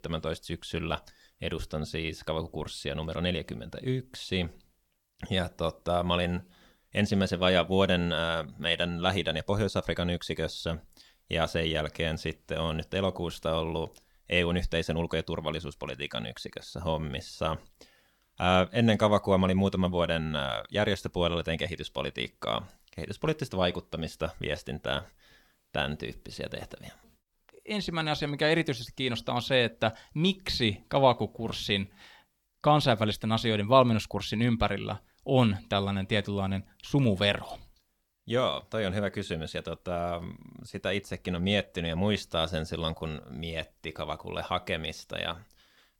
syksyllä. Edustan siis kavakurssia numero 41. Ja tota, mä olin ensimmäisen vajan vuoden meidän Lähidän ja Pohjois-Afrikan yksikössä ja sen jälkeen sitten on nyt elokuusta ollut EUn yhteisen ulko- ja turvallisuuspolitiikan yksikössä hommissa. Ennen Kavakua oli olin muutaman vuoden järjestöpuolella, tein kehityspolitiikkaa, kehityspoliittista vaikuttamista, viestintää, tämän tyyppisiä tehtäviä. Ensimmäinen asia, mikä erityisesti kiinnostaa, on se, että miksi Kavakukurssin kansainvälisten asioiden valmennuskurssin ympärillä on tällainen tietynlainen sumuvero. Joo, toi on hyvä kysymys ja tuota, sitä itsekin on miettinyt ja muistaa sen silloin, kun mietti Kavakulle hakemista ja